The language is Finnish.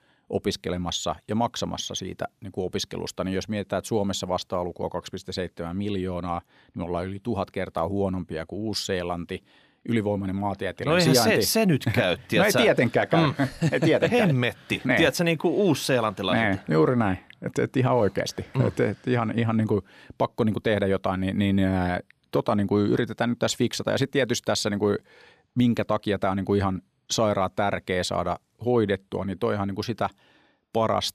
opiskelemassa ja maksamassa siitä niin kuin opiskelusta. Jos mietitään, että Suomessa vastaa lukua 2,7 miljoonaa, niin me ollaan yli tuhat kertaa huonompia kuin Uusi-Seelanti. Ylivoimainen No No se, se nyt käy, No Ei tietenkään. tietenkään. Hennettä. Nee. Tiedätkö, niin se Uusi-Seelantilainen. Juuri näin. Et, et ihan oikeasti. Et, et ihan, ihan, ihan niinku, pakko niinku tehdä jotain, niin ni, Tuota, niin kuin yritetään nyt tässä fiksata ja sitten tietysti tässä, niin kuin, minkä takia tämä on niin kuin ihan sairaan tärkeää saada hoidettua, niin tuo ihan niin sitä